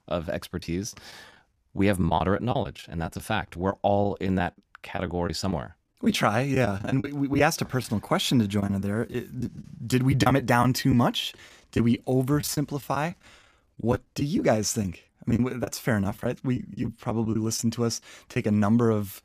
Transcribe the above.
of expertise, we have moderate knowledge, and that's a fact. We're all in that category somewhere. We try, yeah. And we, we asked a personal question to Joanna there. It, did we dumb it down too much? Did we oversimplify? What do you guys think? I mean, that's fair enough, right? We, you probably listen to us take a number of